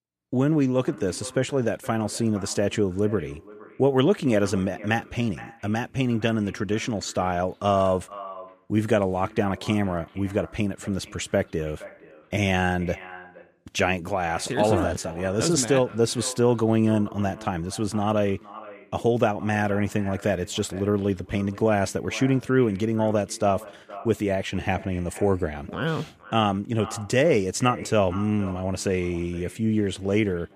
when we look at this, especially that final scene of the Statue of Liberty, what we're looking at is a matte mat painting, a matte painting done in the traditional style of. We've got to lock down a camera. We've got to paint it from this perspective, and giant glass, Seriously, all of that, that stuff. Yeah, this is mad. still this was still going in on that time. This was not a, a holdout mat or anything like that. It's just literally the painted glass that we're shooting through and getting all that stuff with the action happening in the foreground. Wow, um, you know, today it's not until mm, I want to say a few years later